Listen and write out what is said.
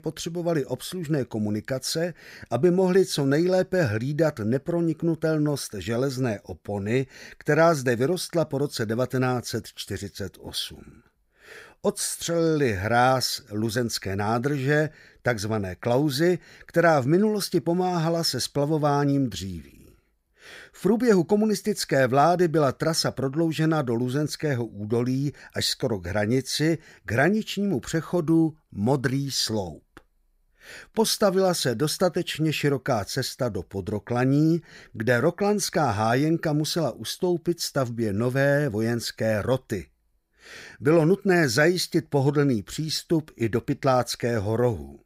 potřebovali obslužné komunikace, aby mohli co nejlépe hlídat neproniknutelnost železné opony, která zde vyrostla po roce 1948. Odstřelili hráz luzenské nádrže, takzvané klauzy, která v minulosti pomáhala se splavováním dříví. V průběhu komunistické vlády byla trasa prodloužena do Luzenského údolí až skoro k hranici, k hraničnímu přechodu Modrý sloup. Postavila se dostatečně široká cesta do Podroklaní, kde Roklanská hájenka musela ustoupit stavbě nové vojenské roty. Bylo nutné zajistit pohodlný přístup i do Pitláckého rohu.